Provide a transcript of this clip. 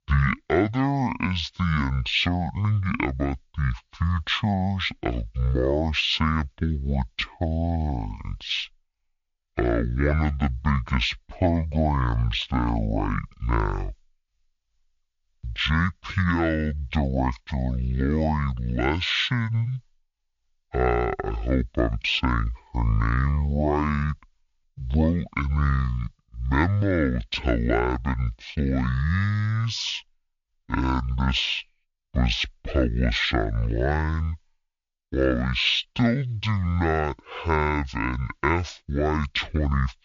The other is the uncertainty about the futures of Mars sample returns. Uh, one of the biggest programs there right now, JPL director Lori Leshin—I uh, hope I'm saying her name right—wrote in a memo to lab employees, and this was published online. While we still do not have an FY24